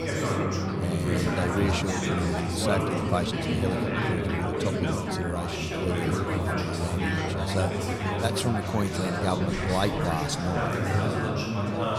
and they reassure the community that the safety of the patients and the helicopter crews will be the top of the consideration where they're looking for the landing option. So that's from the Queensland government late last night,